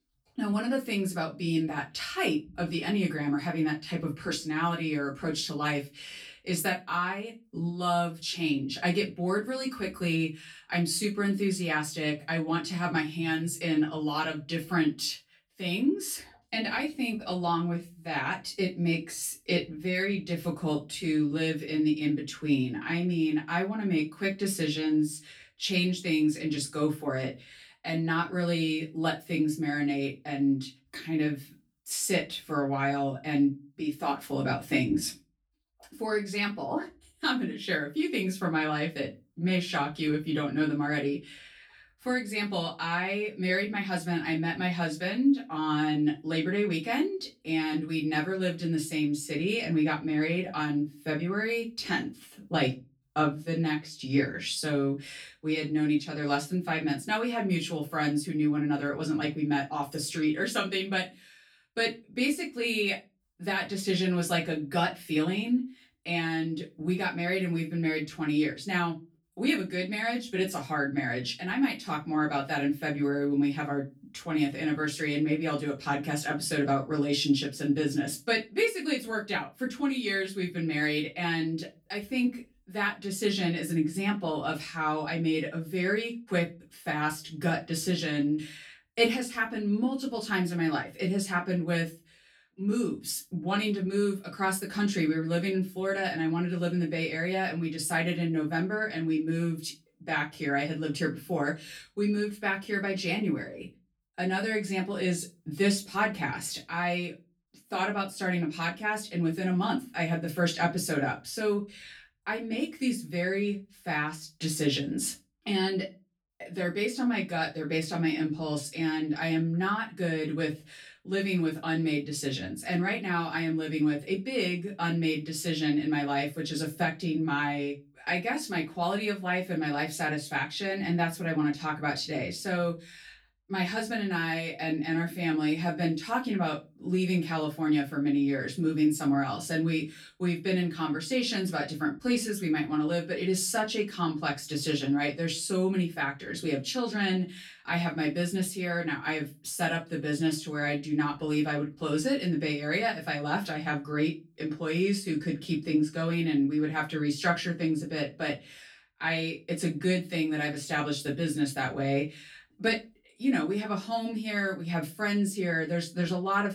Now, one of the things about being that type of the Enneagram or having that type of personality or approach to life is that I love change. I get bored really quickly. I'm super enthusiastic. I want to have my hands in a lot of different. Things. And I think along with that, it makes it very difficult to live in the in between. I mean, I want to make quick decisions, change things, and just go for it and not really let things marinate and kind of sit for a while and be thoughtful about things. For example, I'm going to share a few things from my life that may shock you if you don't know them already. For example, I married my husband. I met my husband on Labor Day weekend and we never lived in the same city and we got married on February 10th like of the next year. So we had known each other less than 5 months. Now we had mutual friends who knew one another. It wasn't like we met off the street or something, but but basically that decision was like a gut feeling and we got married and we've been married 20 years. Now We have a good marriage, but it's a hard marriage. And I might talk more about that in February when we have our 20th anniversary. And maybe I'll do a podcast episode about relationships and business. But basically, it's worked out. For 20 years, we've been married. And I think that decision is an example of how I made a very quick, fast gut decision. It has happened multiple times in my life, it has happened with moves wanting to move across the country we were living in Florida and I wanted to live in the bay area and we decided in November and we moved back here I had lived here before we moved back here by January another example is this podcast I thought about starting a podcast and within a month I had the first episode up so I make these very fast decisions and They're based on my gut, they're based on my impulse, and I am not good with living with unmade decisions. And right now, I am living with a big unmade decision in my life, which is affecting my, I guess, my quality of life and my life satisfaction. And that's what I want to talk about today. So, my husband and I and, and our family have been talking about leaving California for many years, moving somewhere else. And we we've been in conversations about different places we might want to live, but it is such a complex decision, right? There's so many factors. We have children. I have my business here. Now I've set up the business to where I do not believe I would close it in the Bay Area if I left. I have great employees who could keep things going and we would have to restructure things a bit. But I it's a good thing that I've established the business that way. But you know, we have a home here. We have friends here. There's there's a lot of